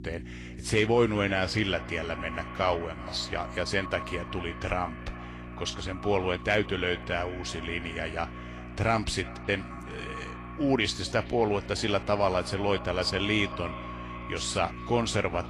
että se ei voinut enää sillä tiellä mennä kauemmas ja, ja sen takia tuli Trump, koska sen puolueen täytyy löytää uusi linja ja Trump sitten uudisti sitä puoluetta sillä tavalla, että se loi tällaisen liiton, jossa